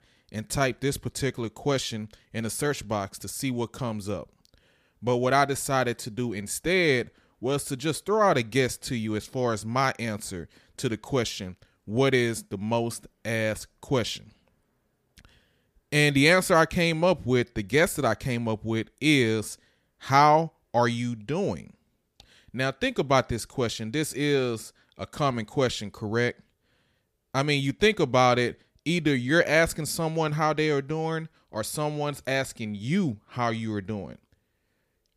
and type this particular question in a search box to see what comes up. But what I decided to do instead was to just throw out a guess to you as far as my answer to the question What is the most asked question? And the answer I came up with, the guess that I came up with is, How are you doing? Now, think about this question. This is a common question, correct? I mean, you think about it either you're asking someone how they are doing, or someone's asking you how you are doing.